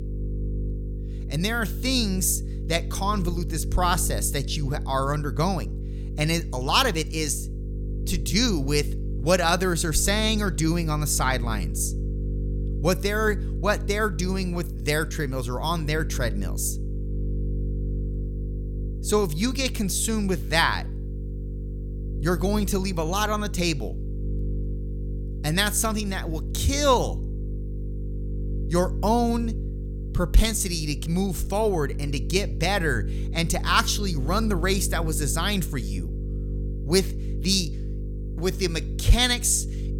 And there are things that convolute this process that you are undergoing and it, a lot of it is to do with what others are saying or doing on the sidelines what they're what they're doing with their treadmills or on their treadmills so if you get consumed with that you're going to leave a lot on the table and that's something that will kill your own propensity to move forward and to get better and to actually run the race that was designed for you with the with the mechanics